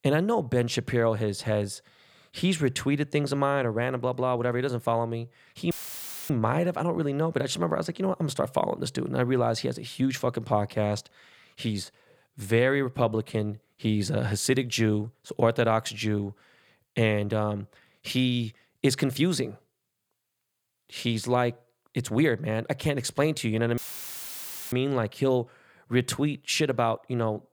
and I know Ben Shapiro has has he's retweeted things of mine or random blah blah whatever. He doesn't follow me. He might have. I don't really know. But I just remember I was like, you know what? I'm gonna start following this dude, and I realized he has a huge fucking podcast. He's very Republican. He's a Hasidic Jew, he's an Orthodox Jew, and um, he is confusing. He's like, it's weird, man. I can't explain to you. You know what I mean? Like he'll. Retweet shit about you know